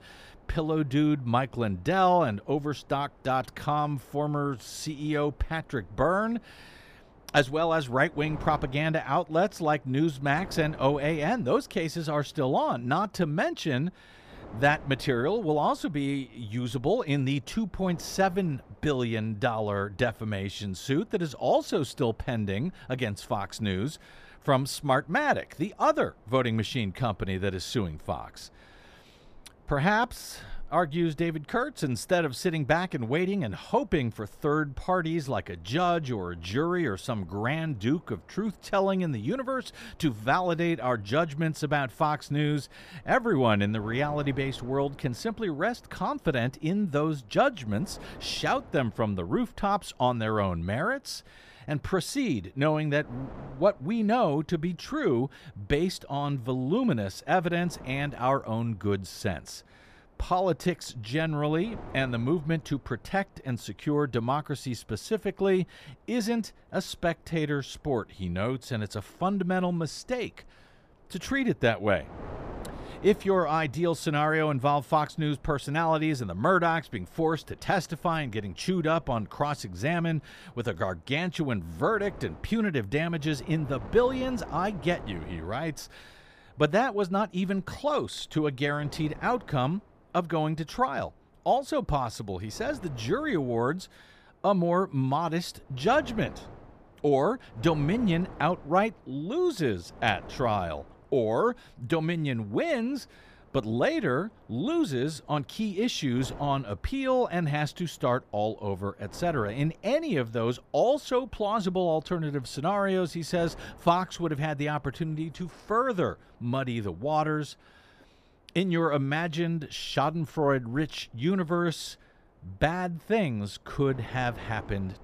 pillow dude Mike Lindell and Overstock.com former CEO Patrick Byrne. As well as right wing propaganda outlets like Newsmax and OAN. Those cases are still on. Not to mention that material will also be usable in the $2.7 billion defamation suit that is also still pending against Fox News from Smartmatic, the other voting machine company that is suing Fox. Perhaps. Argues David Kurtz, instead of sitting back and waiting and hoping for third parties like a judge or a jury or some grand duke of truth telling in the universe to validate our judgments about Fox News, everyone in the reality based world can simply rest confident in those judgments, shout them from the rooftops on their own merits, and proceed knowing that what we know to be true based on voluminous evidence and our own good sense. Politics generally and the movement to protect and secure democracy specifically isn't a spectator sport, he notes, and it's a fundamental mistake to treat it that way. If your ideal scenario involved Fox News personalities and the Murdochs being forced to testify and getting chewed up on cross examine with a gargantuan verdict and punitive damages in the billions, I get you, he writes. But that was not even close to a guaranteed outcome. Of going to trial. Also possible, he says, the jury awards a more modest judgment, or Dominion outright loses at trial, or Dominion wins but later loses on key issues on appeal and has to start all over, etc. In any of those also plausible alternative scenarios, he says, Fox would have had the opportunity to further muddy the waters. In your imagined Schadenfreude rich universe, bad things could have happened